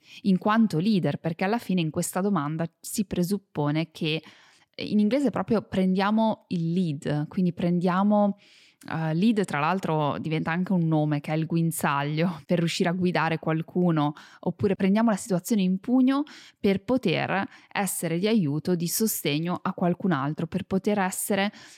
in quanto leader? Perché alla fine in questa domanda si presuppone che in inglese proprio prendiamo il lead, quindi prendiamo Uh, lead tra l'altro diventa anche un nome che è il guinzaglio per riuscire a guidare qualcuno, oppure prendiamo la situazione in pugno per poter essere di aiuto, di sostegno a qualcun altro, per poter essere,